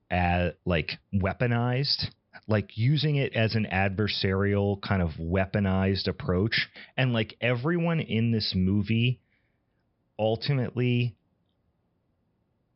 as like weaponized like using it as an adversarial kind of weaponized approach and like everyone in this movie ultimately